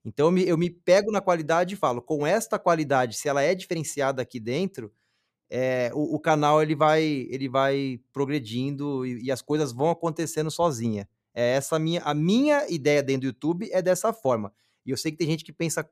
então eu me, eu me pego na qualidade e falo com esta qualidade se ela é diferenciada aqui dentro é, o, o canal ele vai ele vai progredindo e, e as coisas vão acontecendo sozinha é, essa minha a minha ideia dentro do YouTube é dessa forma e eu sei que tem gente que pensa